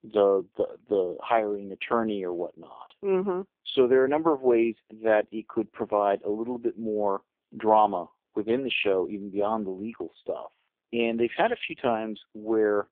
the the hiring attorney or whatnot. Mm-hmm. So there are a number of ways that it could provide a little bit more drama within the show, even beyond the legal stuff. And they've had a few times where